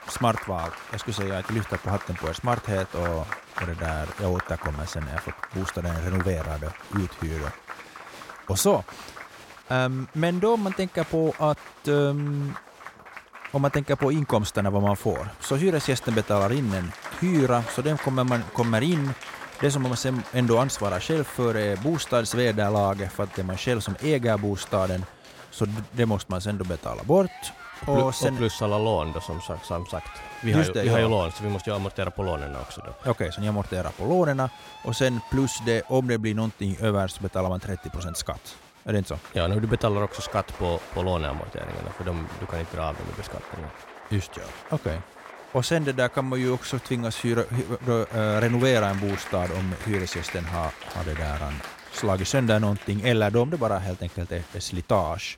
Smart val. Jag skulle säga att jag lyfter på hatten på er. Smarthet och, och det där. Jag återkommer sen när jag fått bostaden renoverad och, och så um, Men då man tänker på att um, om man tänker på inkomsterna vad man får. Så hyresgästen betalar in en hyra. Så den kommer man kommer in. Det som man sen ändå ansvarar själv för är bostadsvederlaget. För att det är man själv som äger bostaden. Så det måste man sen ändå betala bort. Och, pl- och, sen, och plus alla lån då som, som sagt. Vi har, ju, vi det, har ja. ju lån. Så vi måste ju amortera på lånen också. Okej, okay, så ni amorterar på lånen. Och sen plus det. Om det blir någonting över så betalar man 30 procent skatt. Det är det inte så? Ja, nu, du betalar också skatt på, på låneamorteringarna. För de, du kan inte dra av dem i beskattningen. Just ja, okej. Okay. Och sen det där kan man ju också tvingas hyra, hyra, äh, renovera en bostad om hyresgästen har, har det där slagit sönder någonting. Eller om det bara helt enkelt är, är slitage.